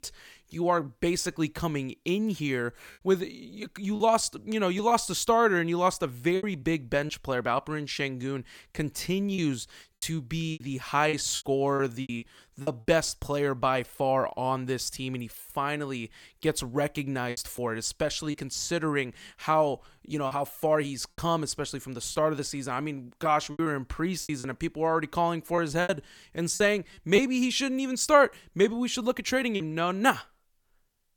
you are basically coming in here with you, you lost you know you lost a starter and you lost a very big bench player balper and shangun continues to be the high score the the best player by far on this team and he finally gets recognized for it, especially considering how, you know, how far he's come, especially from the start of the season. I mean, gosh, we were in preseason and people were already calling for his head and saying maybe he shouldn't even start. Maybe we should look at trading him. No, nah.